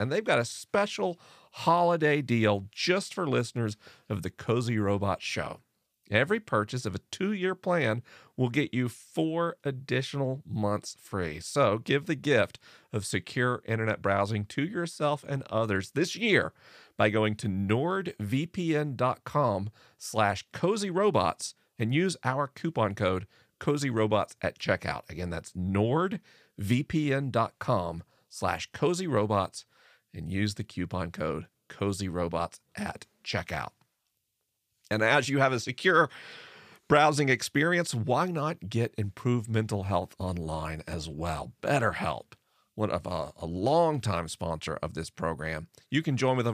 they've got a special holiday deal just for listeners of the Cozy Robot show. Every purchase of a 2-year plan will get you 4 additional months free. So, give the gift of secure internet browsing to yourself and others this year by going to nordvpn.com/cozyrobots and use our coupon code CozyRobots at checkout. Again, that's NordVPN.com/CozyRobots, slash and use the coupon code CozyRobots at checkout. And as you have a secure browsing experience, why not get improved mental health online as well? BetterHelp, one of a, a longtime sponsor of this program, you can join with